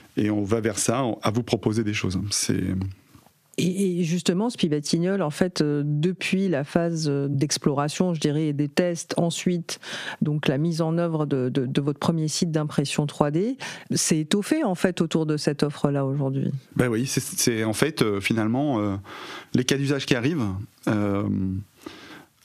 et on va vers ça à vous proposer des choses c'est et justement Spivatignol en fait depuis la phase d'exploration je dirais et des tests ensuite donc la mise en œuvre de, de, de votre premier site d'impression 3 D s'est étoffé en fait autour de cette offre là aujourd'hui ben oui c'est, c'est en fait finalement les cas d'usage qui arrivent euh